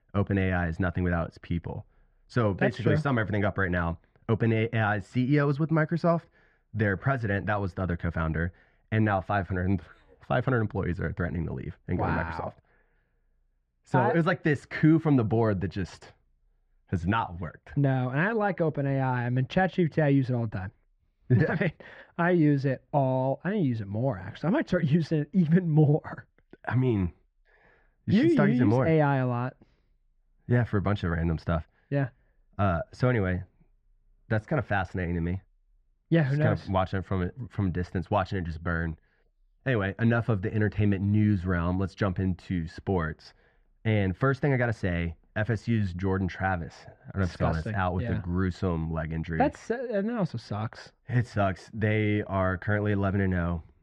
openai is nothing without its people so That's basically true. sum everything up right now openai ceo is with microsoft their president that was the other co-founder and now 500, 500 employees are threatening to leave and go wow. to microsoft so I- it was like this coup from the board that just has not worked. No, and I like open AI. I mean, ChatGPT. I use it all the time. Yeah. I mean, I use it all. I use it more. Actually, I might start using it even more. I mean, you, you, should start you using use it more. AI a lot. Yeah, for a bunch of random stuff. Yeah. Uh. So anyway, that's kind of fascinating to me. Yeah. Who just knows? Kind of watching it from a from distance, watching it just burn. Anyway, enough of the entertainment news realm. Let's jump into sports. And first thing I gotta say. FSU's Jordan Travis, I don't know if out with yeah. a gruesome leg injury. That's and that also sucks. It sucks. They are currently eleven and zero.